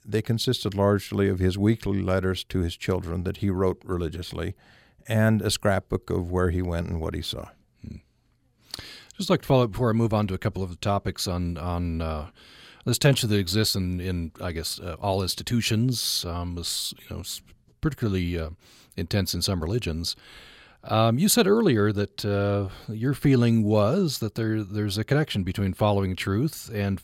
they consisted largely of his weekly letters to his children that he wrote religiously, and a scrapbook of where he went and what he saw. Hmm. Just like to follow up before I move on to a couple of the topics on on uh, this tension that exists in in I guess uh, all institutions, um, you know, particularly uh, intense in some religions. Um, you said earlier that uh, your feeling was that there there's a connection between following truth and